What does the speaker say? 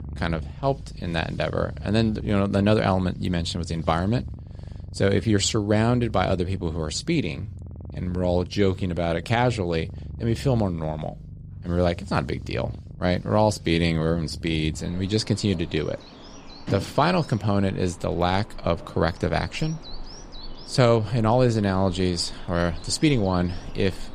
kind of helped in that endeavor. And then you know another element you mentioned was the environment. So if you're surrounded by other people who are speeding and we're all joking about it casually, then we feel more normal. And we're like, it's not a big deal. Right? We're all speeding, we're in speeds, and we just continue to do it. The final component is the lack of corrective action. So in all these analogies, or the speeding one, if